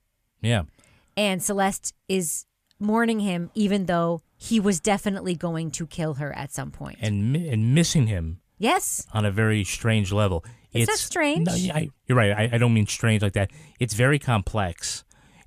Yeah. And Celeste is mourning him, even though he was definitely going to kill her at some point. And, and missing him. Yes. On a very strange level. Is that strange? No, I, you're right. I, I don't mean strange like that. It's very complex.